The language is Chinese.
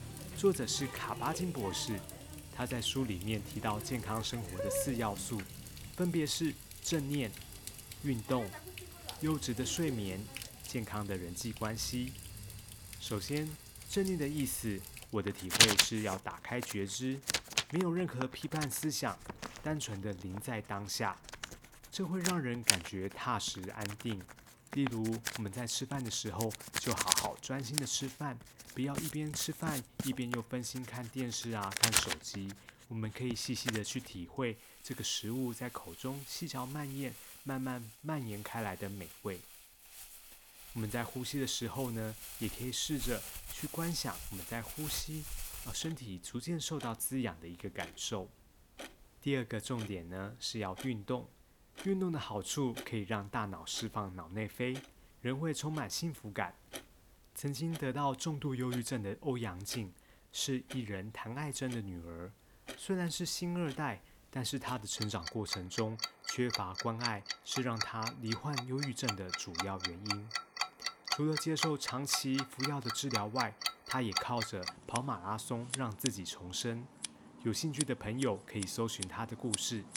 》，作者是卡巴金博士。他在书里面提到健康生活的四要素，分别是正念、运动、优质的睡眠、健康的人际关系。首先，正念的意思。我的体会是要打开觉知，没有任何批判思想，单纯的临在当下，这会让人感觉踏实安定。例如，我们在吃饭的时候，就好好专心的吃饭，不要一边吃饭一边又分心看电视啊、看手机。我们可以细细的去体会这个食物在口中细嚼慢咽，慢慢蔓延开来的美味。我们在呼吸的时候呢，也可以试着。去观想我们在呼吸，而身体逐渐受到滋养的一个感受。第二个重点呢，是要运动。运动的好处可以让大脑释放脑内啡，人会充满幸福感。曾经得到重度忧郁症的欧阳靖，是艺人唐爱珍的女儿。虽然是新二代，但是她的成长过程中缺乏关爱，是让她罹患忧郁症的主要原因。除了接受长期服药的治疗外，他也靠着跑马拉松让自己重生。有兴趣的朋友可以搜寻他的故事